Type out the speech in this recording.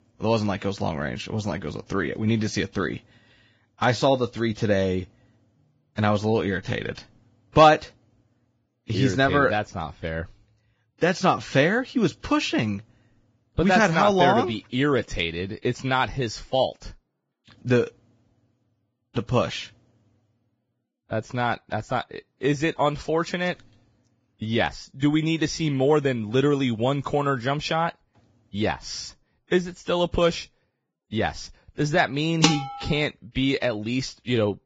it wasn't like it was long range. It wasn't like it was a three. We need to see a three. I saw the three today and I was a little irritated, but he's irritated. never. That's not fair. That's not fair. He was pushing. But We've that's had not how fair long? to be irritated. It's not his fault. The the push. That's not that's not is it unfortunate? Yes. Do we need to see more than literally one corner jump shot? Yes. Is it still a push? Yes. Does that mean he can't be at least, you know,